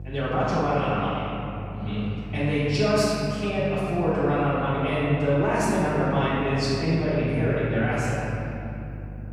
and they're about to run out of money. Mm-hmm. And they just can't afford to run out of money. And the last thing on their mind is anybody inheriting their asset.